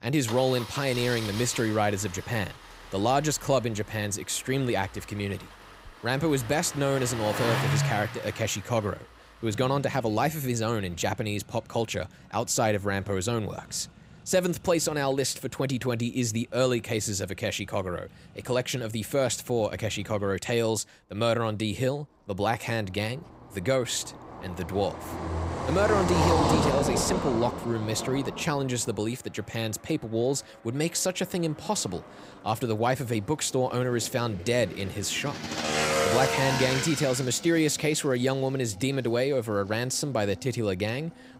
and his role in pioneering the Mystery Writers of Japan, the largest club in Japan's extremely active community. Rampo is best known as an author for his character Akeshi Kogoro, who has gone on to have a life of his own in Japanese pop culture outside of Rampo's own works. Seventh place on our list for 2020 is the Early Cases of Akeshi Kogoro, a collection of the first four Akeshi Kogoro tales The Murder on D Hill, The Black Hand Gang, The Ghost, and The Dwarf. The Murder on D Hill details a simple locked room mystery that challenges the belief that Japan's paper walls would make such a thing impossible after the wife of a bookstore owner is found dead in his shop. The Black Hand Gang details a mysterious case where a young woman is demoned away over a ransom by the titular gang,